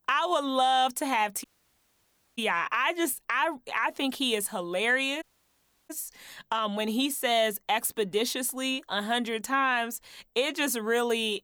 I would love to have T.I. I just I I think he is hilarious. Um, when he says expeditiously a hundred times, it just really